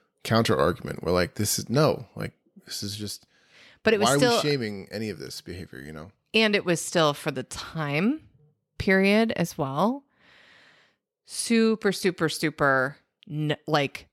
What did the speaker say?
counterargument. We're like this is no, like this is just but it was Why are we still shaming any of this behavior, you know. And it was still for the time period as well. Super super super n- like